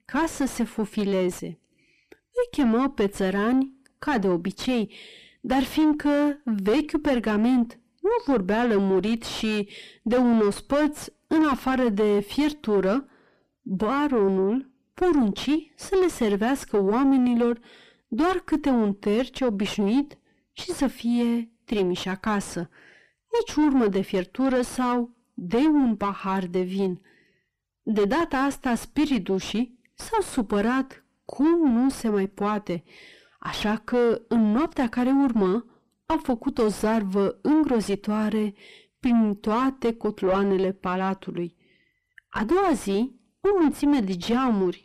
ca să se fofileze. Îi chemă pe țărani ca de obicei, dar fiindcă vechiul pergament nu vorbea lămurit și de un ospăț în afară de fiertură, baronul porunci să le servească oamenilor doar câte un terci obișnuit și să fie trimiși acasă. Nici urmă de fiertură sau de un pahar de vin. De data asta, spiridușii s-au supărat cum nu se mai poate, așa că în noaptea care urmă au făcut o zarvă îngrozitoare prin toate cotloanele palatului. A doua zi, o mulțime de geamuri,